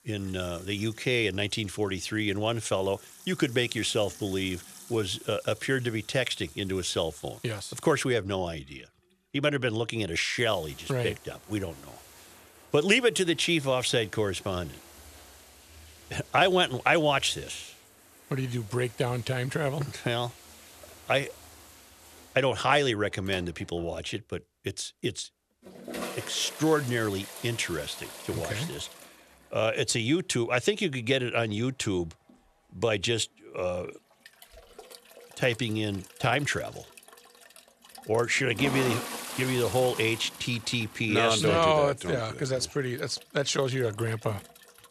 in uh, the UK in 1943, and one fellow you could make yourself believe was uh, appeared to be texting into a cell phone. Yes. Of course, we have no idea. He might have been looking at a shell he just right. picked up. We don't know. But leave it to the chief offsite correspondent. I went. And I watched this. What do you do? Break down time travel? Well, I I don't highly recommend that people watch it, but. It's, it's extraordinarily interesting to watch okay. this. Uh, it's a YouTube, I think you could get it on YouTube by just uh, typing in time travel. Or should I give you the, give you the whole HTTPS? No, because do that. yeah, that. that's pretty, that's, that shows you a grandpa.